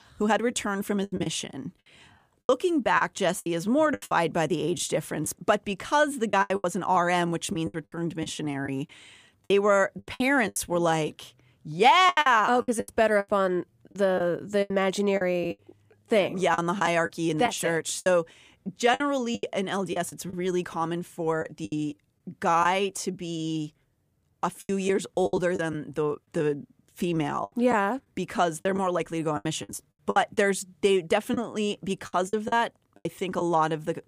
who had returned from his mission. Looking back, Jesse is mortified by the age difference, but because the guy was an RM, which means returned missionary, they were the parents were like, "Yeah." Oh, cuz it's better up on the the imaginary thing. Yeah, on the hierarchy in That's the church. It. So, generally in LDS, it's really common for the guy to be a few years older than the the female. Yeah, because they're more likely to go on missions. But there's they definitely because of that, I think a lot of the,